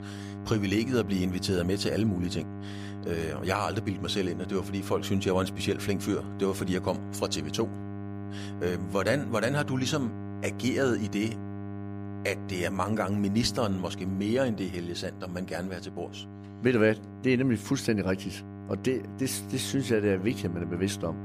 privilegiet at blive inviteret med til alle mulige ting. Og jeg har aldrig bildet mig selv ind, og det var, fordi folk syntes, jeg var en speciel flink fyr. Det var, fordi jeg kom fra TV2. Hvordan, hvordan har du ligesom ageret i det At det er mange gange ministeren Måske mere end det heldige Om man gerne vil have til bords Ved du hvad, det er nemlig fuldstændig rigtigt Og det, det, det synes jeg det er vigtigt at man er bevidst om